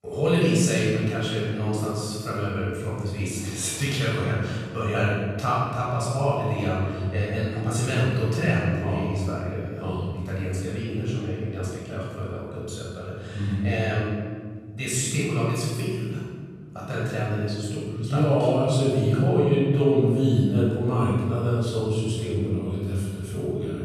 Håller i sig men kanske någonstans framöver förhoppningsvis tycker jag själv börjar ta- tappas av lite grann. Mm. Eh, en appassimentotrend oh. i Sverige. Ja, oh. Italienska viner som är ganska kraftfulla och uppsötade. Mm. Eh, det är Systembolagets fel. Att den trenden är så stor och stark. Ja, stark? Alltså vi har ju de viner på marknaden som Systembolaget efterfrågar.